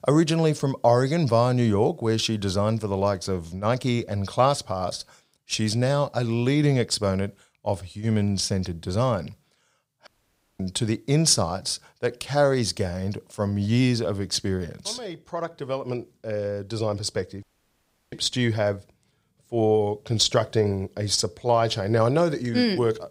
Originally from Oregon via New York, where she designed for the likes of Nike and ClassPass, she's now a leading exponent of human centred design, have to the insights that Carrie's gained from years of experience. From a product development uh, design perspective, tips do you have for constructing a supply chain? Now I know that you mm. work, you